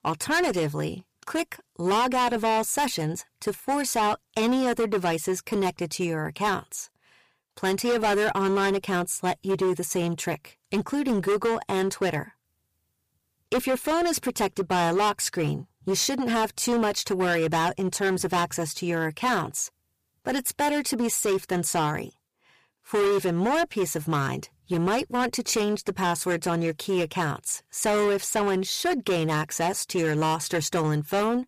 Alternatively, click Log Out of All Sessions to force out any other devices connected to your accounts. Plenty of other online accounts let you do the same trick, including Google and Twitter. If your phone is protected by a lock screen, you shouldn't have too much to worry about in terms of access to your accounts, but it's better to be safe than sorry. For even more peace of mind, you might want to change the passwords on your key accounts so if someone should gain access to your lost or stolen phone,